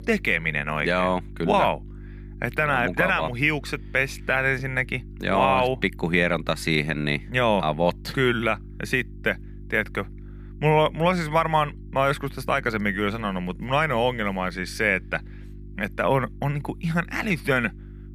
tekeminen oikein. Joo, kyllä. Wow. Tänään, on tänään mun hiukset pestään ensinnäkin. Joo, wow. pikkuhieronta siihen, niin Joo, avot. Kyllä, ja sitten, tiedätkö, mulla on siis varmaan, mä joskus tästä aikaisemmin kyllä sanonut, mutta mun ainoa ongelma on siis se, että, että on, on niin kuin ihan älytön